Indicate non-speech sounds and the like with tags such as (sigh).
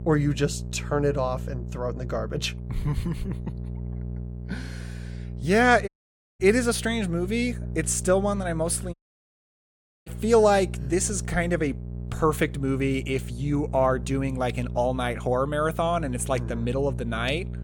or you just turn it off and throw it in the garbage. (laughs) (laughs) yeah, it's it is a strange movie. It's still one that I mostly I feel like this is kind of a perfect movie if you are doing like an all-night horror marathon and it's like mm. the middle of the night.